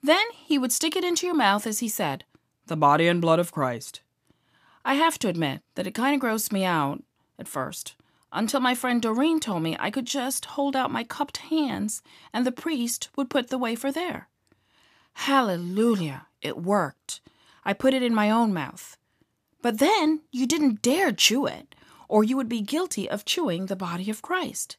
Then he would stick it into your mouth as he said, The body and blood of Christ. I have to admit that it kind of grossed me out at first until my friend Doreen told me I could just hold out my cupped hands and the priest would put the wafer there. Hallelujah! It worked. I put it in my own mouth. But then you didn't dare chew it, or you would be guilty of chewing the body of Christ.